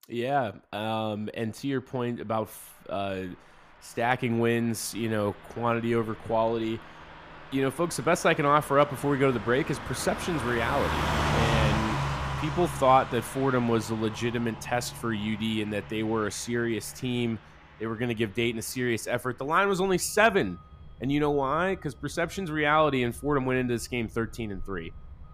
Yeah. Um, and to your point about f- uh, stacking wins, you know, quantity over quality, you know, folks, the best I can offer up before we go to the break is perception's reality. And people thought that Fordham was a legitimate test for UD and that they were a serious team. They were going to give Dayton a serious effort. The line was only seven. And you know why? Because perception's reality. And Fordham went into this game 13 and three.